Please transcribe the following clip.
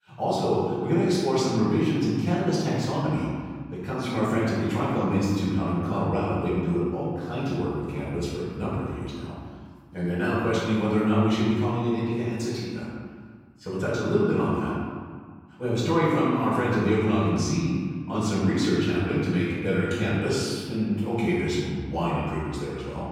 Also, we're going to explore some revisions in cannabis taxonomy that comes from our friends at the Trichome Institute out in Colorado. They've been doing all kinds of work with cannabis for a number of years now, and they're now questioning whether or not we should be calling it indica and sativa. So we'll touch a little bit on that. We have a story from our friends at the Okanagan Z on some research happening to make better cannabis. And okay, there's some wine improvements there as well.